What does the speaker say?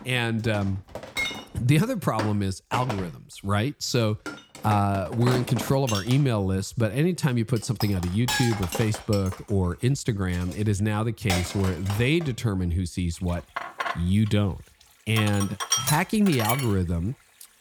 And um, the other problem is algorithms, right? So. Uh, we're in control of our email list, but anytime you put something out of YouTube or Facebook or Instagram, it is now the case where they determine who sees what, you don't. And hacking the algorithm